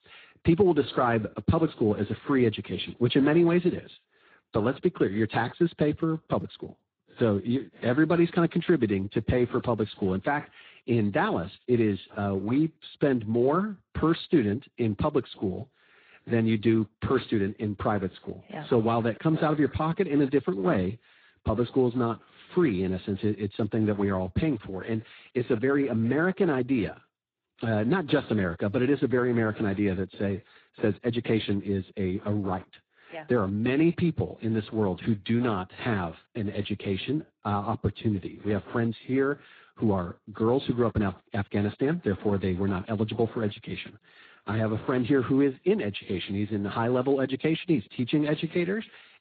People will describe a public school as a free education, which in many ways it is. But let's be clear your taxes pay for public school. So you're everybody's kind of contributing to pay for public school. In fact, in Dallas, it is, uh, we spend more per student in public school. Than you do per student in private school. Yeah. So while that comes out of your pocket in a different way, public school is not free in a sense. It's something that we are all paying for. And it's a very American idea, uh, not just America, but it is a very American idea that say, says education is a, a right. Yeah. There are many people in this world who do not have an education. Uh, opportunity. We have friends here who are girls who grew up in Af- Afghanistan. Therefore, they were not eligible for education. I have a friend here who is in education. He's in high-level education. He's teaching educators.